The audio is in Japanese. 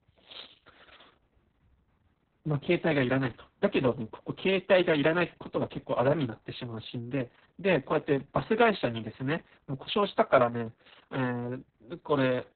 まあ、携帯がいいらないとだけどねここ携帯がいらないことが結構あだになってしまうシーンででこうやってバス会社にですねもう故障したからね、えー、これ